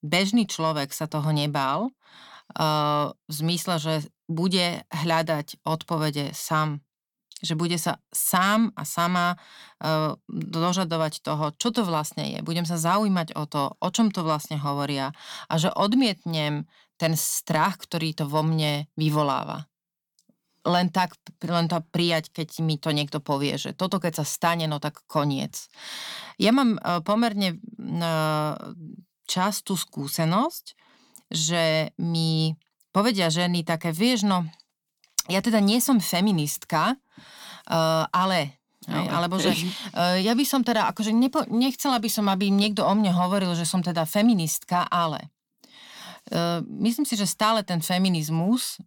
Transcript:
bežný človek sa toho nebal v zmysle, že bude hľadať odpovede sám že bude sa sám a sama dožadovať toho, čo to vlastne je. Budem sa zaujímať o to, o čom to vlastne hovoria a že odmietnem ten strach, ktorý to vo mne vyvoláva. Len tak len to prijať, keď mi to niekto povie, že toto keď sa stane, no tak koniec. Ja mám pomerne častú skúsenosť, že mi povedia ženy také viežno... Ja teda nie som feministka, uh, ale... Okay. Alebože uh, ja by som teda, akože nepo, nechcela by som, aby niekto o mne hovoril, že som teda feministka, ale... Uh, myslím si, že stále ten feminizmus